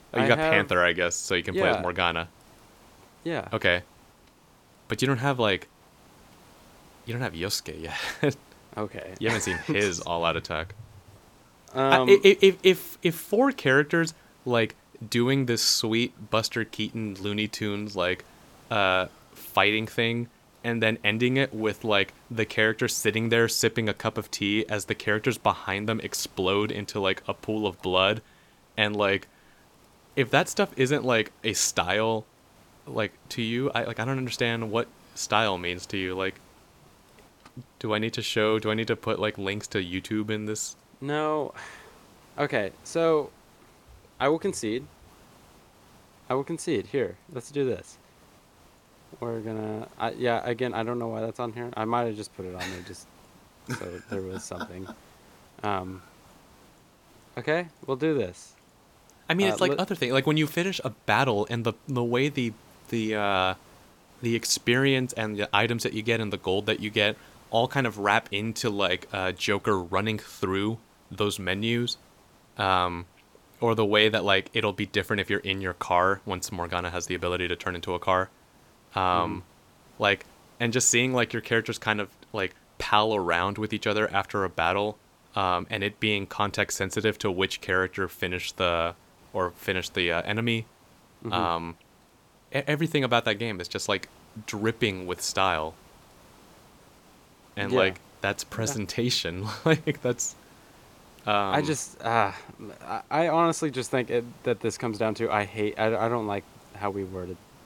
oh, you I got have... panther i guess so you can yeah. play with morgana yeah okay but you don't have like you don't have Yosuke yet. Okay, you haven't seen his all-out attack. Um, I, if if if four characters like doing this sweet Buster Keaton Looney Tunes like uh, fighting thing, and then ending it with like the character sitting there sipping a cup of tea as the characters behind them explode into like a pool of blood, and like if that stuff isn't like a style, like to you, I like I don't understand what style means to you, like do i need to show do i need to put like links to youtube in this no okay so i will concede i will concede here let's do this we're gonna I, yeah again i don't know why that's on here i might have just put it on there just so there was something um okay we'll do this i mean uh, it's like le- other thing like when you finish a battle and the the way the the uh the experience and the items that you get and the gold that you get all kind of wrap into like a uh, Joker running through those menus, um, or the way that like it'll be different if you're in your car once Morgana has the ability to turn into a car, um, mm-hmm. like and just seeing like your characters kind of like pal around with each other after a battle, um, and it being context sensitive to which character finished the or finished the uh, enemy, mm-hmm. um, a- everything about that game is just like dripping with style and yeah. like that's presentation yeah. like that's um... i just uh, i honestly just think it, that this comes down to i hate I, I don't like how we worded